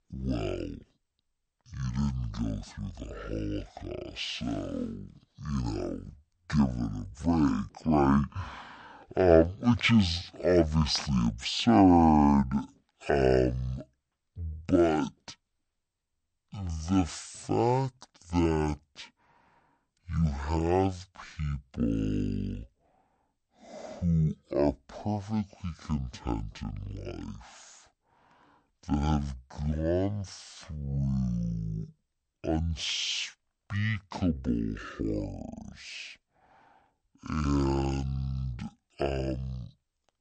well, you didn't go through the Holocaust. So, you know, give it a break, right? Um, which is obviously absurd. Um, but the fact that you have people who are perfectly content in life. That have gone through unspeakable horrors, and um,